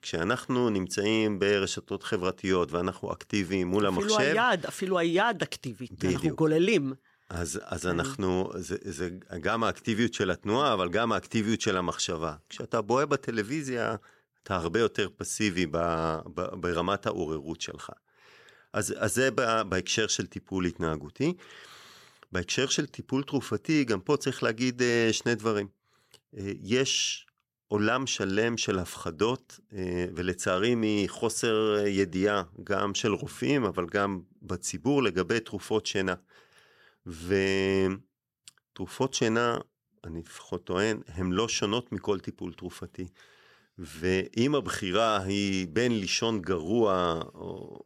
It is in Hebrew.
כשאנחנו נמצאים ברשתות חברתיות ואנחנו אקטיביים מול אפילו המחשב אפילו היד אפילו היד אקטיבית בדיוק. אנחנו גוללים אז אז כן. אנחנו זה, זה גם האקטיביות של התנועה אבל גם האקטיביות של המחשבה כשאתה בואה בטלוויזיה אתה הרבה יותר פסיבי ברמת העוררות שלך. אז, אז זה בהקשר של טיפול התנהגותי. בהקשר של טיפול תרופתי, גם פה צריך להגיד שני דברים. יש עולם שלם של הפחדות, ולצערי מחוסר ידיעה, גם של רופאים, אבל גם בציבור, לגבי תרופות שינה. ותרופות שינה, אני לפחות טוען, הן לא שונות מכל טיפול תרופתי. ואם הבחירה היא בין לישון גרוע